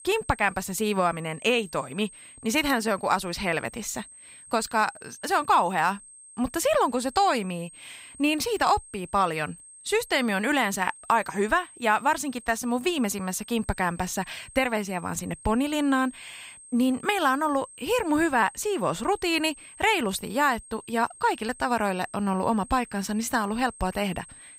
kimppakämpässä siivoaminen ei toimi, niin sittenhän se on kuin asuisi helvetissä. Koska se on kauhea. Mutta silloin kun se toimii, niin siitä oppii paljon systeemi on yleensä aika hyvä ja varsinkin tässä mun viimeisimmässä kimppakämpässä, terveisiä vaan sinne Ponilinnaan, niin meillä on ollut hirmu hyvä siivousrutiini, reilusti jaettu ja kaikille tavaroille on ollut oma paikkansa, niin sitä on ollut helppoa tehdä.